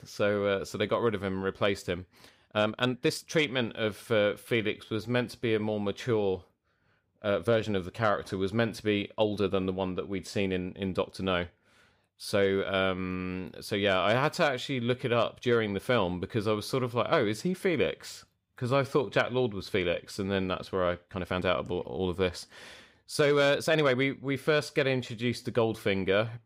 so uh, so they got rid of him and replaced him um, and this treatment of uh, felix was meant to be a more mature uh, version of the character was meant to be older than the one that we'd seen in, in Doctor No, so um, so yeah, I had to actually look it up during the film because I was sort of like, oh, is he Felix? Because I thought Jack Lord was Felix, and then that's where I kind of found out about all of this. So uh, so anyway, we we first get introduced to Goldfinger